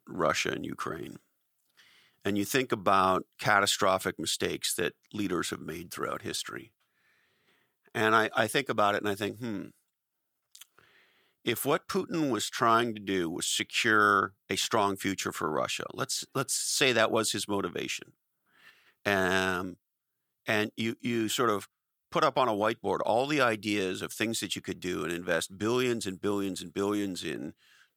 Russia and Ukraine. And you think about catastrophic mistakes that leaders have made throughout history. And I, I think about it and I think, hmm, if what Putin was trying to do was secure a strong future for Russia, let's, let's say that was his motivation. Um, and you, you sort of put up on a whiteboard all the ideas of things that you could do and invest billions and billions and billions in